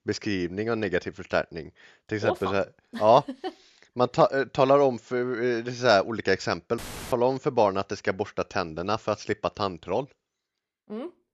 beskrivning av negativ förstärkning. Till exempel, oh, fan. Så här, ja, man ta, talar om för det är så här olika exempel talar om för barn att det ska borsta tänderna för att slippa tandtroll. Mm.